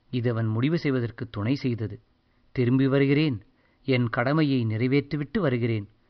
இது அவன் முடிவு செய்வதற்கு துணை செய்தது திரும்பி வருகிறேன் என் கடமையை நிறைவேற்றிவிட்டு